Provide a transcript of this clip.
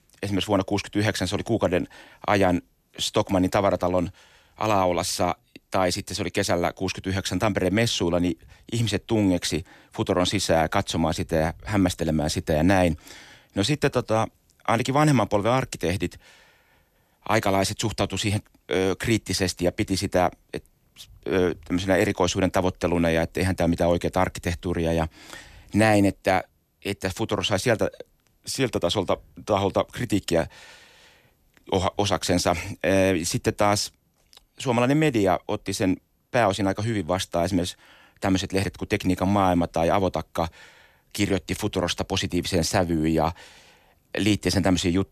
vuonna 1969, se oli kuukauden ajan Stockmannin tavaratalon alaolassa, tai sitten se oli kesällä 69 Tampereen messuilla, niin ihmiset tungeksi Futuron sisään katsomaan sitä ja hämmästelemään sitä ja näin. No sitten tota, ainakin vanhemman polven arkkitehdit, aikalaiset suhtautui siihen ö, kriittisesti ja piti sitä, että tämmöisenä erikoisuuden tavoitteluna ja että eihän tämä mitään oikeaa arkkitehtuuria ja näin, että, että Futuro sai sieltä, sieltä, tasolta taholta kritiikkiä osaksensa. Sitten taas suomalainen media otti sen pääosin aika hyvin vastaan. Esimerkiksi tämmöiset lehdet kuin Tekniikan maailma tai Avotakka kirjoitti Futurosta positiiviseen sävyyn ja liitti sen tämmöisiin